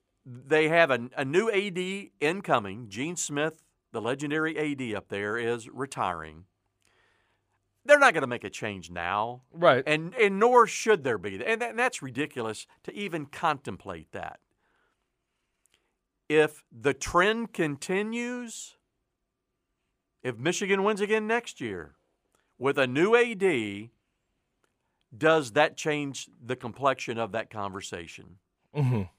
they have a, a new AD incoming, Gene Smith. The legendary AD up there is retiring. They're not going to make a change now, right? And and nor should there be. And, that, and that's ridiculous to even contemplate that. If the trend continues, if Michigan wins again next year with a new AD, does that change the complexion of that conversation? Mm-hmm.